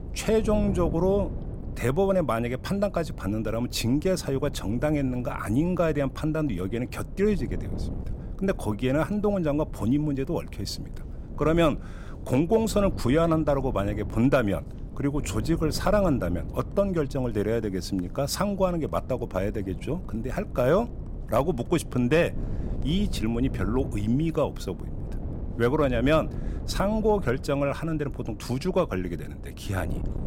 최종적으로 대법원에 만약에 판단까지 받는다면 징계 사유가 정당했는가 아닌가에 대한 판단도 여기에는 곁들여지게 되어 있습니다. 그런데 거기에는 한동훈 장관 본인 문제도 얽혀 있습니다. 그러면 공공선을 구현한다라고 만약에 본다면 그리고 조직을 사랑한다면 어떤 결정을 내려야 되겠습니까? 상고하는 게 맞다고 봐야 되겠죠? 근데 할까요? 라고 묻고 싶은데 이 질문이 별로 의미가 없어 보입니다. 왜 그러냐면 상고 결정을 하는 데는 보통 두 주가 걸리게 되는데, 기한이.